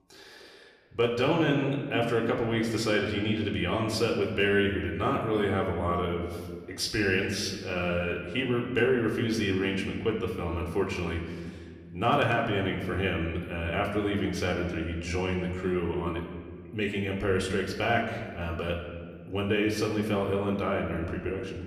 But Donan, after a couple of weeks, decided he needed to be on set with Barry, who did not really have a lot of experience. Uh, he re- Barry refused the arrangement, quit the film, unfortunately. Not a happy ending for him. Uh, after leaving Saturn III, he joined the crew on it, making Empire Strikes back, uh, but one day suddenly fell ill and died during pre production.